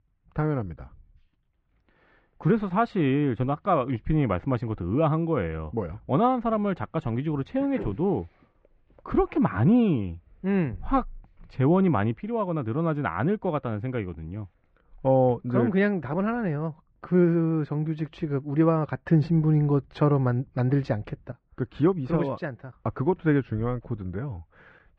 당연합니다 그래서 사실 저는 아까 유피님이 말씀하신 것도 의아한 거예요 뭐야? 원하는 사람을 작가 정규직으로 채용해줘도 그렇게 많이 음. 확 재원이 많이 필요하거나 늘어나지는 않을 것 같다는 생각이거든요 어, 그럼 네. 그냥 답은 하나네요. 그 정규직 취급, 우리와 같은 신분인 것처럼 만, 만들지 않겠다. 그 기업 이사아 그것도 되게 중요한 코드인데요.